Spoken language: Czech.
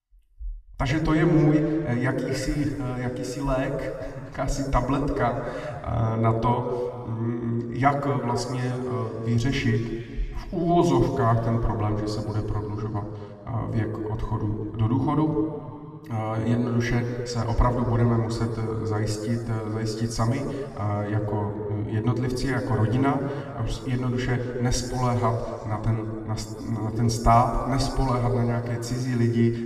Takže to je můj jakýsi, jakýsi lék, jakási tabletka na to, jak vlastně vyřešit v úvozovkách ten problém, že se bude prodlužovat věk odchodu do důchodu. Jednoduše se opravdu budeme muset zajistit, zajistit sami, jako jednotlivci, jako rodina. Jednoduše nespoléhat na ten, na, na ten stát, nespoléhat na nějaké cizí lidi,